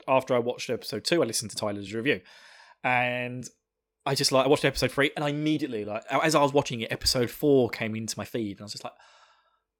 after I watched episode two, I listened to Tyler's review. And I just like I watched episode three and I immediately, like as I was watching it, episode four came into my feed, and I was just like,